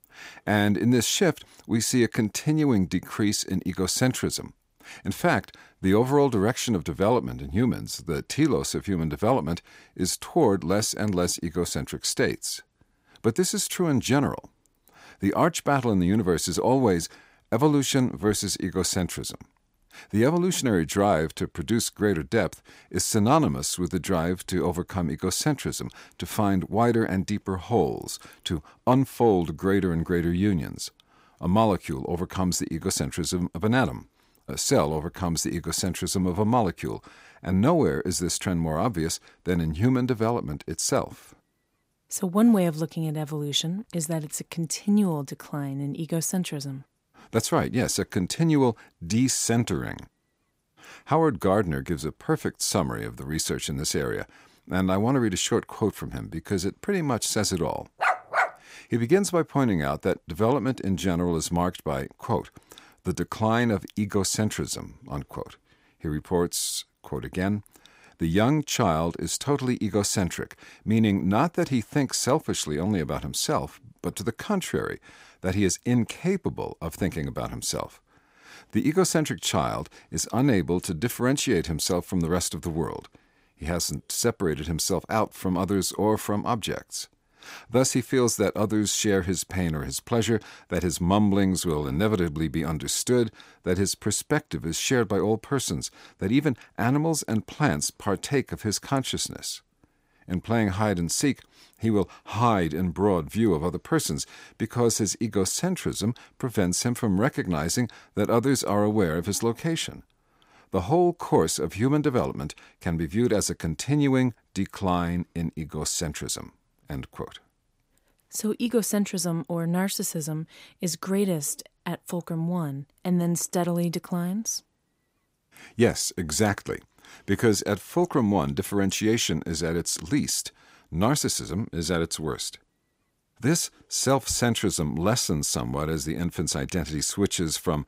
And in this shift we see a continuing decrease in egocentrism. In fact, the overall direction of development in humans, the telos of human development, is toward less and less egocentric states. But this is true in general. The arch battle in the universe is always evolution versus egocentrism. The evolutionary drive to produce greater depth is synonymous with the drive to overcome egocentrism, to find wider and deeper holes, to unfold greater and greater unions. A molecule overcomes the egocentrism of an atom, a cell overcomes the egocentrism of a molecule, and nowhere is this trend more obvious than in human development itself. So one way of looking at evolution is that it's a continual decline in egocentrism that's right yes a continual decentering howard gardner gives a perfect summary of the research in this area and i want to read a short quote from him because it pretty much says it all he begins by pointing out that development in general is marked by quote the decline of egocentrism unquote he reports quote again the young child is totally egocentric meaning not that he thinks selfishly only about himself but to the contrary. That he is incapable of thinking about himself. The egocentric child is unable to differentiate himself from the rest of the world. He hasn't separated himself out from others or from objects. Thus, he feels that others share his pain or his pleasure, that his mumblings will inevitably be understood, that his perspective is shared by all persons, that even animals and plants partake of his consciousness. In playing hide and seek, he will hide in broad view of other persons because his egocentrism prevents him from recognizing that others are aware of his location. The whole course of human development can be viewed as a continuing decline in egocentrism. Quote. So, egocentrism or narcissism is greatest at fulcrum one and then steadily declines? Yes, exactly. Because at fulcrum one, differentiation is at its least, narcissism is at its worst. This self centrism lessens somewhat as the infant's identity switches from